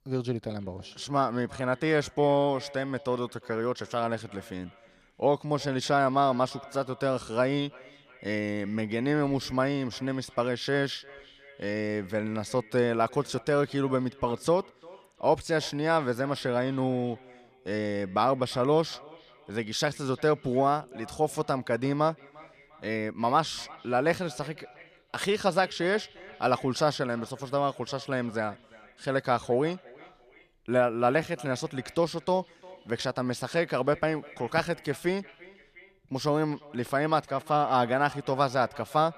וירג'ילי תן בראש. שמע, מבחינתי יש פה שתי מתודות עיקריות שאפשר ללכת לפיהן. או כמו שלישי אמר, משהו קצת יותר אחראי, מגנים ומושמעים, שני מספרי שש. ולנסות uh, uh, לעקוץ יותר כאילו במתפרצות. האופציה השנייה, וזה מה שראינו uh, ב-4-3, זה גישה קצת יותר פרועה, לדחוף אותם קדימה, uh, ממש ללכת לשחק הכי חזק שיש על החולשה שלהם, בסופו של דבר החולשה שלהם זה החלק האחורי, ל- ללכת לנסות לכתוש אותו, וכשאתה משחק הרבה פעמים כל כך התקפי, כמו שאומרים, לפעמים ההתקפה, ההגנה הכי טובה זה ההתקפה.